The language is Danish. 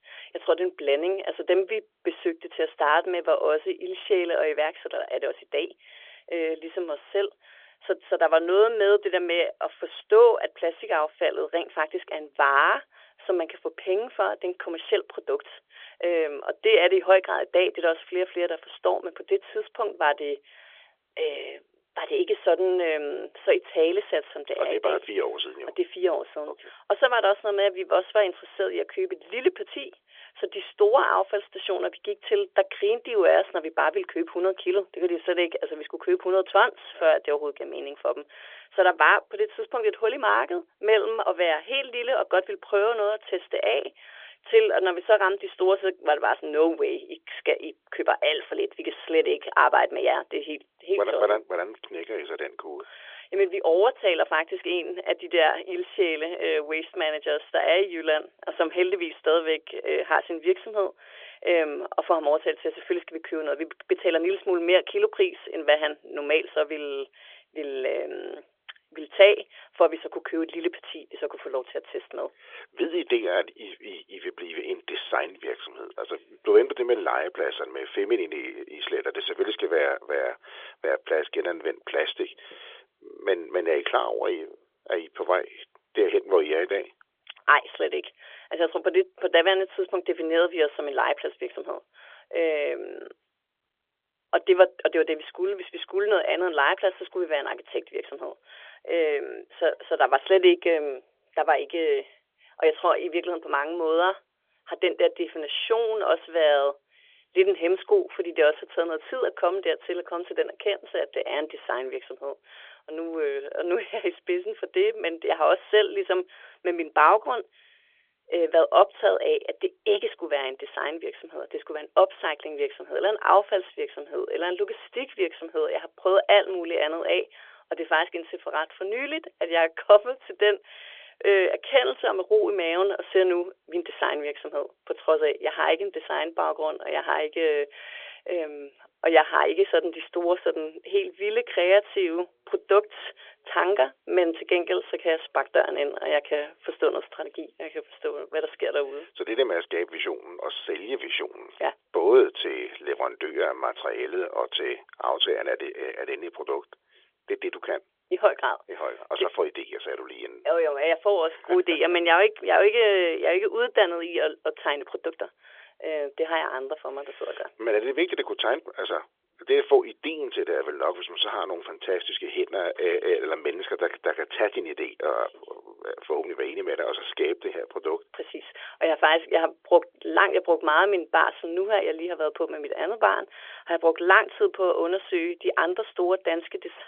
Jeg tror, det er en blanding. Altså, dem, vi besøgte til at starte med, var også ildsjæle og iværksætter, er det også i dag, øh, ligesom os selv. Så, så der var noget med det der med at forstå, at plastikaffaldet rent faktisk er en vare, som man kan få penge for. Det er en kommersiel produkt. Øhm, og det er det i høj grad i dag. Det er der også flere og flere, der forstår. Men på det tidspunkt var det, øh, var det ikke sådan øh, så i talesat som det og er. Og det er i dag. bare fire år siden, jo. Og det er fire år siden. Okay. Og så var der også noget med, at vi også var interesserede i at købe et lille parti. Så de store affaldsstationer, vi gik til, der grinede de jo af os, når vi bare ville købe 100 kilo. Det kan de jo slet ikke. Altså vi skulle købe 100 tons, før ja. det overhovedet gav mening for dem. Så der var på det tidspunkt et hul i markedet mellem at være helt lille og godt ville prøve noget at teste af til, og når vi så ramte de store, så var det bare sådan, no way, I, skal, I køber alt for lidt, vi kan slet ikke arbejde med jer, det er helt, helt hvordan, hvordan, hvordan knækker I så den kode? Jamen, vi overtaler faktisk en af de der ildsjæle øh, waste managers, der er i Jylland, og som heldigvis stadigvæk øh, har sin virksomhed, øh, og får ham overtalt til, at selvfølgelig skal vi købe noget. Vi betaler en lille smule mere kilopris, end hvad han normalt så ville, vil, øh, ville tage, for at vi så kunne købe et lille parti, vi så kunne få lov til at teste med. Ved I det, at I, I vil blive en designvirksomhed? Altså, du er inde på det med legepladser med feminine i og det selvfølgelig skal være, være, være plads, genanvendt plastik, men, men er I klar over, at I er I på vej derhen, hvor I er i dag? Nej, slet ikke. Altså, jeg tror, på det på daværende tidspunkt definerede vi os som en legepladsvirksomhed. Øh... Og det, var, og det, var, det vi skulle. Hvis vi skulle noget andet end legeplads, så skulle vi være en arkitektvirksomhed. Så, så, der var slet ikke, der var ikke... Og jeg tror i virkeligheden på mange måder, har den der definition også været lidt en hemsko, fordi det også har taget noget tid at komme dertil, at komme til den erkendelse, at det er en designvirksomhed. Og nu, og nu er jeg i spidsen for det, men jeg har også selv ligesom med min baggrund, været optaget af, at det ikke skulle være en designvirksomhed, at det skulle være en opcyklingvirksomhed, eller en affaldsvirksomhed, eller en logistikvirksomhed. Jeg har prøvet alt muligt andet af, og det er faktisk indtil for ret for nyligt, at jeg er kommet til den. Øh, erkendelse om ro i maven og ser nu min designvirksomhed, på trods af, jeg har ikke en designbaggrund, og jeg har ikke, øhm, og jeg har ikke sådan de store, sådan helt vilde, kreative produkttanker, men til gengæld så kan jeg sparke døren ind, og jeg kan forstå noget strategi, jeg kan forstå, hvad der sker derude. Så det er det med at skabe visionen og sælge visionen, ja. både til leverandører af materialet og til aftagerne af det, af det endelige produkt, det er det, du kan. I høj grad. I høj grad. Og det... så får idéer, sagde du lige inden. Jo, jo, jeg får også gode idéer, men jeg er jo ikke, jeg er jo ikke, jeg er ikke uddannet i at, at, tegne produkter. Det har jeg andre for mig, der sidder og gør. Men er det vigtigt at kunne tegne, altså, det at få ideen til det er vel nok, hvis man så har nogle fantastiske hænder Præcis. eller mennesker, der, der, kan tage din idé og, Præcis. forhåbentlig være enige med dig, og så skabe det her produkt. Præcis. Og jeg har faktisk jeg har brugt lang, jeg har brugt meget af min bar som nu her, jeg lige har været på med mit andet barn, og jeg har brugt lang tid på at undersøge de andre store danske